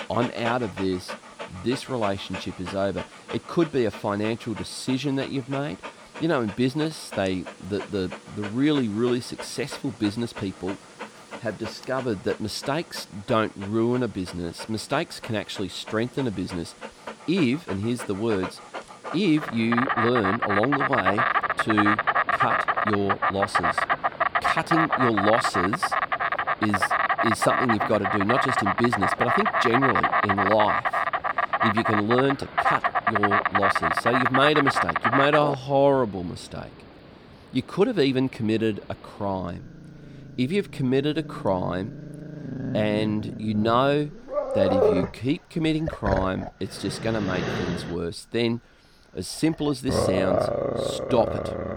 I'm out of this, this relationship is over. It could be a financial decision that you've made. You know, in business, they the the the really, really successful business people have discovered that mistakes don't ruin a business. Mistakes can actually strengthen a business if, and here's the words, if you learn along the way to cut your losses cutting your losses is is something you've got to do not just in business but I think generally in life if you can learn to cut your losses so you've made a mistake you've made a horrible mistake you could have even committed a crime if you've committed a crime and you know that if you keep committing crime it's just going to make things worse then as simple as this sounds stop it